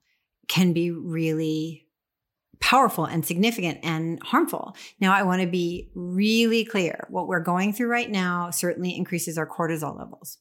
can be really. Powerful and significant and harmful. Now, I want to be really clear. What we're going through right now certainly increases our cortisol levels,